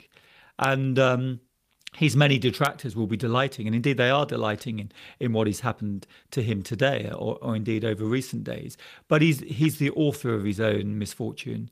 and um his many detractors will be delighting, and indeed they are delighting in, in what has happened to him today, or, or indeed over recent days. But he's, he's the author of his own misfortune,